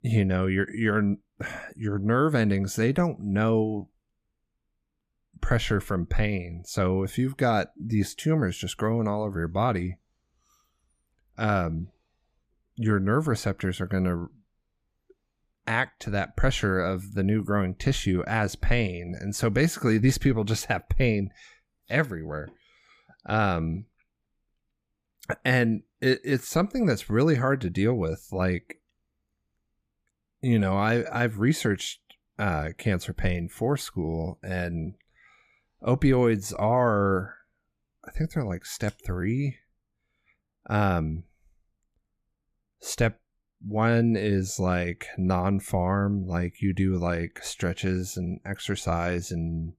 you know your your your nerve endings they don't know pressure from pain. So if you've got these tumors just growing all over your body, um. Your nerve receptors are going to act to that pressure of the new growing tissue as pain, and so basically, these people just have pain everywhere. Um, and it, it's something that's really hard to deal with. Like, you know, I, I've researched uh, cancer pain for school, and opioids are, I think, they're like step three. Um. Step 1 is like non-farm like you do like stretches and exercise and